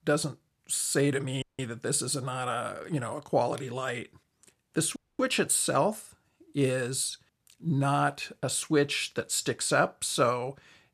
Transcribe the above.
doesn't say to me that this is not a, you know, a quality light. The switch itself is not a switch that sticks up, so